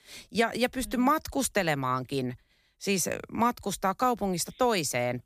Ja, ja pystyn mm-hmm. matkustelemaankin, siis matkustaa kaupungista toiseen